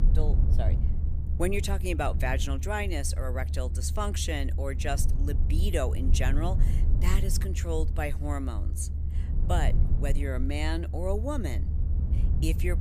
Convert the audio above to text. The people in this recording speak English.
sorry, when you're talking about vaginal dryness or erectile dysfunction or just libido in general, that is controlled by hormones. But whether you're a man or a woman, if your